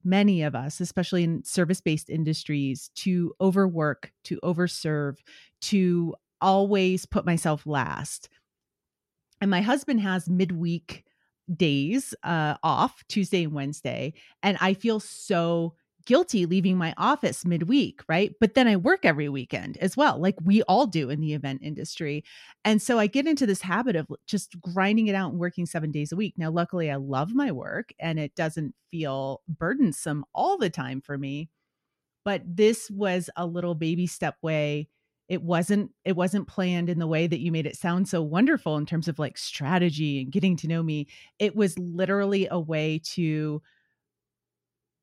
many of us, especially in service based industries, to overwork, to overserve, to always put myself last. And my husband has midweek days uh, off Tuesday and Wednesday. And I feel so guilty leaving my office midweek right but then i work every weekend as well like we all do in the event industry and so i get into this habit of just grinding it out and working 7 days a week now luckily i love my work and it doesn't feel burdensome all the time for me but this was a little baby step way it wasn't it wasn't planned in the way that you made it sound so wonderful in terms of like strategy and getting to know me it was literally a way to